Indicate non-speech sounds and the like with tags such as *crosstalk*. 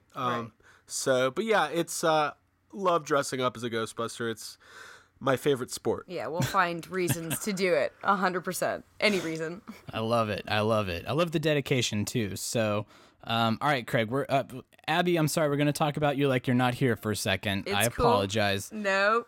Um, right. So, but yeah, it's uh love dressing up as a ghostbuster. It's my favorite sport. Yeah, we'll find reasons *laughs* to do it 100%. Any reason. I love it. I love it. I love the dedication too. So, um all right, Craig, we're up. Uh, Abby, I'm sorry we're going to talk about you like you're not here for a second. It's I cool. apologize. No.